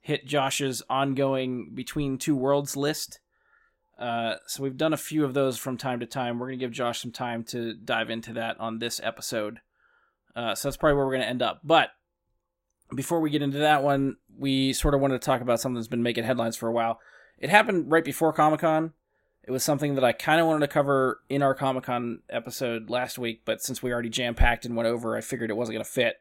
Hit Josh's ongoing Between Two Worlds list. Uh, so, we've done a few of those from time to time. We're going to give Josh some time to dive into that on this episode. Uh, so, that's probably where we're going to end up. But before we get into that one, we sort of wanted to talk about something that's been making headlines for a while. It happened right before Comic Con. It was something that I kind of wanted to cover in our Comic Con episode last week, but since we already jam packed and went over, I figured it wasn't going to fit.